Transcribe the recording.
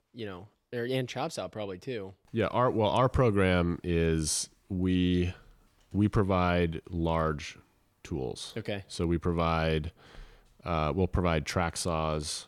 you know and chops out probably too. Yeah, our well, our program is we we provide large tools. Okay. So we provide uh, we'll provide track saws,